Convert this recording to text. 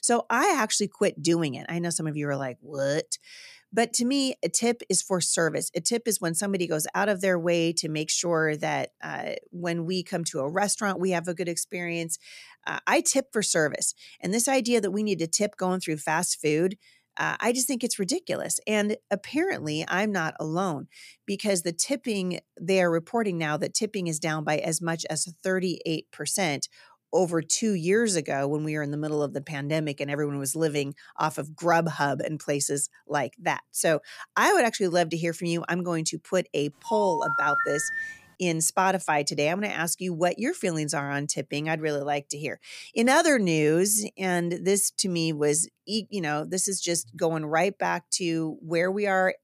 So I actually quit doing it. I know some of you are like, what? But to me, a tip is for service. A tip is when somebody goes out of their way to make sure that uh, when we come to a restaurant, we have a good experience. Uh, I tip for service. And this idea that we need to tip going through fast food, uh, I just think it's ridiculous. And apparently, I'm not alone because the tipping, they are reporting now that tipping is down by as much as 38%. Over two years ago, when we were in the middle of the pandemic and everyone was living off of Grubhub and places like that. So, I would actually love to hear from you. I'm going to put a poll about this in Spotify today. I'm going to ask you what your feelings are on tipping. I'd really like to hear. In other news, and this to me was, you know, this is just going right back to where we are